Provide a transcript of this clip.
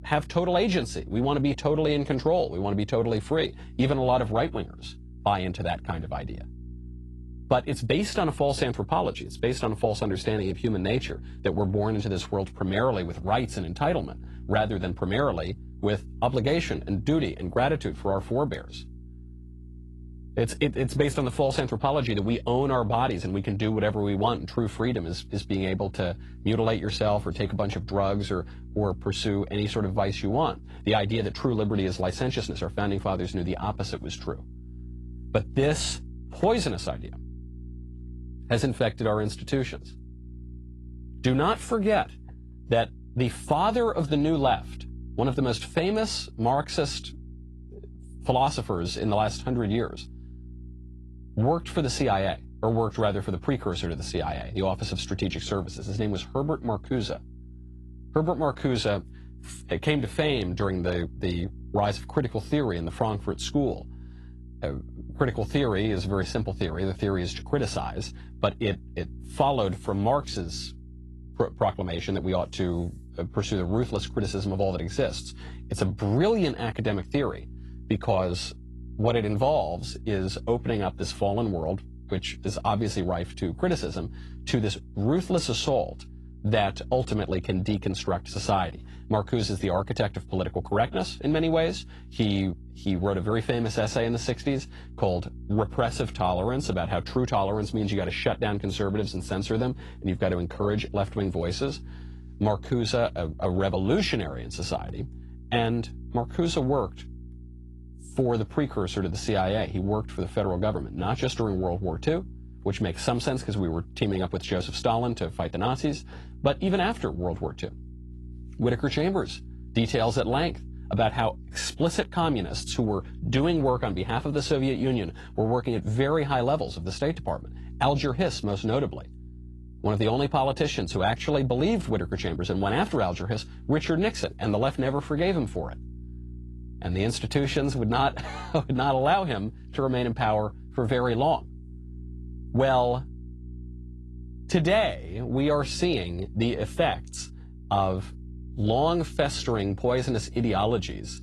have total agency. We want to be totally in control. We want to be totally free. Even a lot of right wingers buy into that kind of idea. But it's based on a false anthropology. It's based on a false understanding of human nature that we're born into this world primarily with rights and entitlement rather than primarily with obligation and duty and gratitude for our forebears. It's it, it's based on the false anthropology that we own our bodies and we can do whatever we want, and true freedom is, is being able to mutilate yourself or take a bunch of drugs or, or pursue any sort of vice you want. The idea that true liberty is licentiousness, our founding fathers knew the opposite was true. But this poisonous idea has infected our institutions. Do not forget that the father of the new left, one of the most famous Marxist philosophers in the last hundred years. Worked for the CIA, or worked rather for the precursor to the CIA, the Office of Strategic Services. His name was Herbert Marcuse. Herbert Marcuse f- came to fame during the, the rise of critical theory in the Frankfurt School. Uh, critical theory is a very simple theory. The theory is to criticize, but it it followed from Marx's pr- proclamation that we ought to uh, pursue the ruthless criticism of all that exists. It's a brilliant academic theory because. What it involves is opening up this fallen world, which is obviously rife to criticism, to this ruthless assault that ultimately can deconstruct society. Marcuse is the architect of political correctness in many ways. He he wrote a very famous essay in the 60s called "Repressive Tolerance" about how true tolerance means you have got to shut down conservatives and censor them, and you've got to encourage left wing voices. Marcuse, a, a revolutionary in society, and Marcuse worked for the precursor to the cia he worked for the federal government not just during world war ii which makes some sense because we were teaming up with joseph stalin to fight the nazis but even after world war ii whitaker chambers details at length about how explicit communists who were doing work on behalf of the soviet union were working at very high levels of the state department alger hiss most notably one of the only politicians who actually believed whitaker chambers and went after alger hiss richard nixon and the left never forgave him for it and the institutions would not, would not allow him to remain in power for very long. Well, today we are seeing the effects of long-festering poisonous ideologies